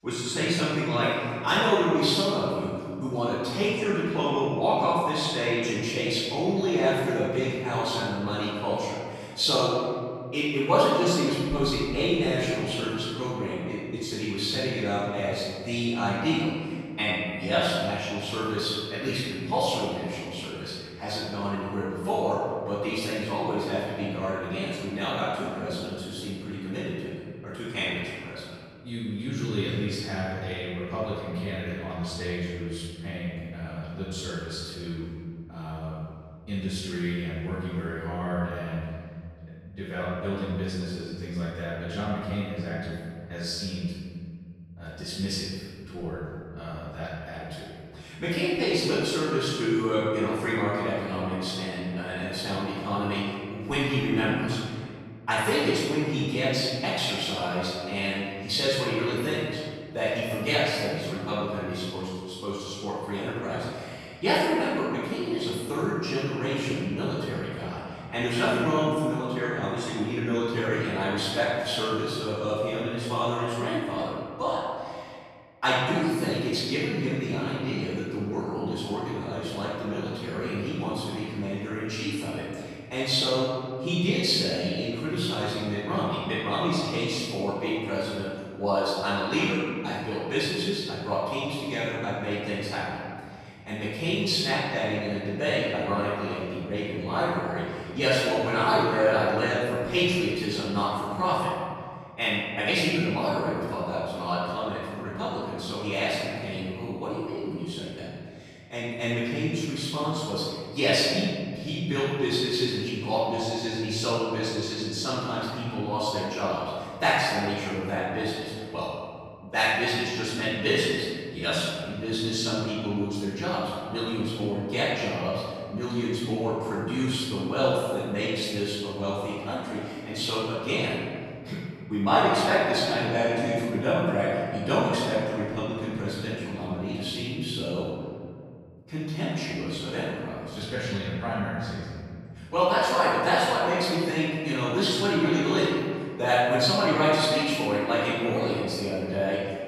was to say something like i know there'll be some of you who want to take your diploma walk off this stage and chase only after the big house and the money culture so it, it wasn't just that he was proposing a national service program it, it's that he was setting it up as the ideal and yes national service at least compulsory national service hasn't gone anywhere before but these things always have to be guarded against we've now got two presidents who seem pretty committed to them or two candidates for president. you usually at least have a republican candidate on the stage who's paying uh, lip service to uh, industry and working very hard and. Develop, building businesses and things like that, but John McCain has active has seemed uh, dismissive toward uh, that attitude. McCain pays lip service to uh, you know, free market economics and, uh, and a sound economy when he remembers. I think it's when he gets exercised and he says what he really thinks. That he forgets that he's a Republican and he's supposed to support free enterprise. You have to remember, McCain is a third generation military guy. And there's nothing wrong with the military. Obviously, we need a military, and I respect the service of him and his father and his grandfather. But I do think it's given him the idea that the world is organized like the military, and he wants to be commander in chief of it. And so he did say in criticizing Mitt Romney, Mitt Romney's case for being president was I'm a leader. I've built businesses. I've brought teams together. I've made things happen, and McCain snapped at him in a debate, ironically at the Reagan Library. Yes, well, when I led, I led for patriotism, not for profit. And I guess even the moderator thought that was an odd comment from a Republican. So he asked McCain, well, "What do you mean when you say that?" And and McCain's response was, "Yes, he he built businesses, and he bought businesses, and he sold businesses, and sometimes people lost their jobs. That's the nature of that business." Well. That business just meant business. Yes, in business, some people lose their jobs. Millions more get jobs. Millions more produce the wealth that makes this a wealthy country. And so, again, we might expect this kind of attitude from a Democrat. You don't expect the Republican presidential nominee to seem so contemptuous of enterprise, especially in a primary season. Well, that's right, but that's what makes me think, you know, this is what he really believed. That when somebody writes a speech for him, like in New Orleans the other day,